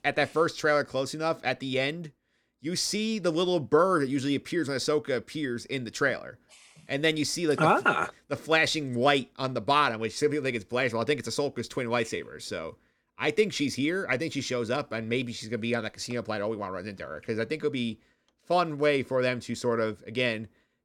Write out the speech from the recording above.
at that first trailer close enough at the end, you see the little bird that usually appears when Ahsoka appears in the trailer. And then you see like ah. the flashing white on the bottom, which simply think it's Well, I think it's a Sulcus twin lightsaber. So, I think she's here. I think she shows up, and maybe she's gonna be on that casino planet. Oh, we want to run into her because I think it'll be fun way for them to sort of again